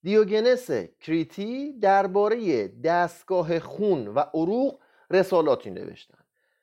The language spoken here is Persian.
دیوگنس کریتی درباره دستگاه خون و عروغ رسالاتی نوشتن